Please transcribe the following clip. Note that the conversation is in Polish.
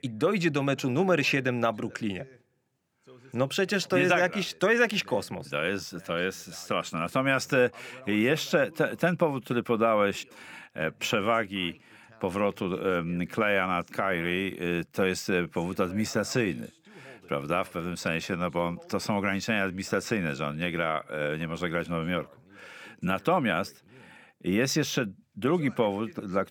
i dojdzie do meczu numer 7 na Brooklinie? No przecież to jest, jakiś, to jest jakiś kosmos. To jest, to jest straszne. Natomiast jeszcze te, ten powód, który podałeś przewagi powrotu Kleja nad Kyrie, to jest powód administracyjny. Prawda? W pewnym sensie, no bo to są ograniczenia administracyjne, że on nie, gra, nie może grać w Nowym Jorku. Natomiast jest jeszcze drugi powód, dla